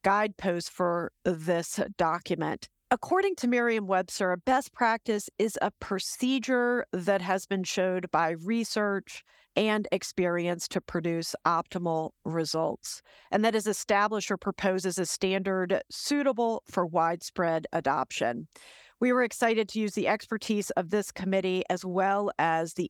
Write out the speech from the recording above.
guideposts for this document. According to Miriam Webster, a best practice is a procedure that has been showed by research and experience to produce optimal results, and that is established or proposes a standard suitable for widespread adoption. We were excited to use the expertise of this committee as well as the